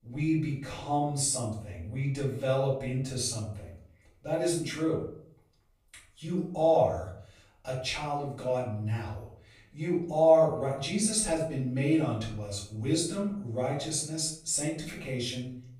we become something we develop into something that isn't true you are a child of god now you are right jesus has been made unto us wisdom righteousness sanctification